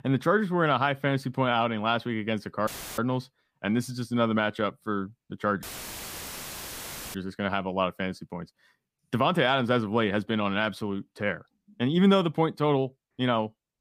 And the Chargers were in a high fantasy point outing last week against the Cardinals. And this is just another matchup for the Chargers. It's going to have a lot of fantasy points. Devontae Adams, as of late, has been on an absolute tear. And even though the point total, you know,